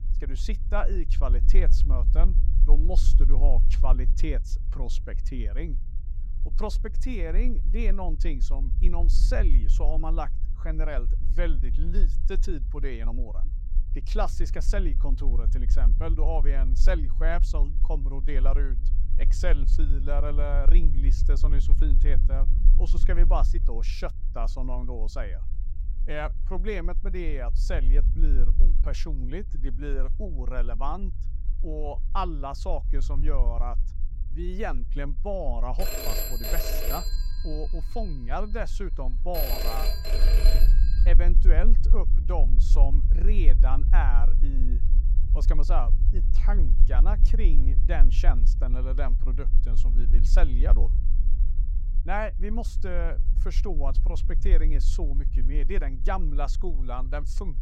Ska du sitta i kvalitetsmöten, då måste du ha kvalitetsprospektering. Och prospektering, det är någonting som inom sälj så har man lagt generellt väldigt lite tid på det genom åren. Det klassiska säljkontoret till exempel, då har vi en säljchef som kommer och delar ut excelfiler eller ringlistor som är så fint heter och så ska vi bara sitta och kötta som de då säger. Eh, problemet med det är att säljet blir opersonligt, det blir orelevant och alla saker som gör att vi egentligen bara hoppas på det bästa och, och fångar dessutom bara eventuellt upp de som redan är i, vad ska man säga, i tankarna kring den tjänsten eller den produkten som vi vill sälja då. Nej, vi måste förstå att prospektering är så mycket mer. Det är den gamla skolan, den